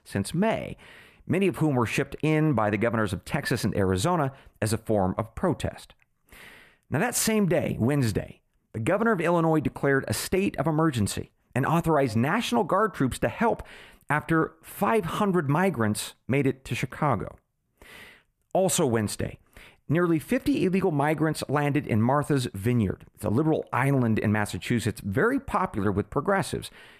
since May, many of whom were shipped in by the governors of Texas and Arizona as a form of protest. Now, that same day, Wednesday, the governor of Illinois declared a state of emergency and authorized National Guard troops to help after 500 migrants made it to Chicago. Also, Wednesday, nearly 50 illegal migrants landed in martha's vineyard the liberal island in massachusetts very popular with progressives